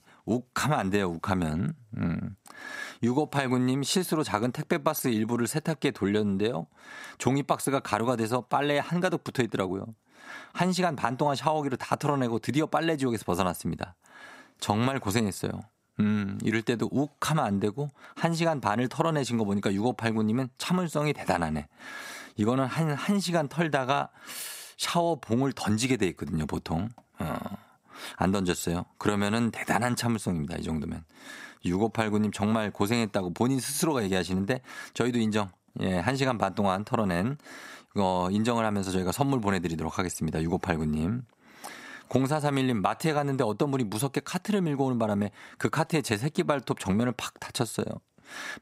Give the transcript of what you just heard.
욱 하면 안 돼요. 욱 하면. 음. 음. 6589님, 실수로 작은 택배 박스 일부를 세탁기에 돌렸는데요. 종이 박스가 가루가 돼서 빨래에 한가득 한 가득 붙어 있더라고요. 1시간 반 동안 샤워기로다 털어내고 드디어 빨래 지옥에서 벗어났습니다. 정말 고생했어요. 음, 이럴 때도 욱하면 안되고 1시간 반을 털어내신 거 보니까 6589님은 참을성이 대단하네 이거는 한 1시간 털다가 샤워봉을 던지게 돼 있거든요 보통 어, 안 던졌어요 그러면은 대단한 참을성입니다 이 정도면 6589님 정말 고생했다고 본인 스스로가 얘기하시는데 저희도 인정 예, 1시간 반 동안 털어낸 어, 인정을 하면서 저희가 선물 보내드리도록 하겠습니다 6589님 0431님 마트에 갔는데 어떤 분이 무섭게 카트를 밀고 오는 바람에 그 카트에 제 새끼 발톱 정면을 팍 다쳤어요.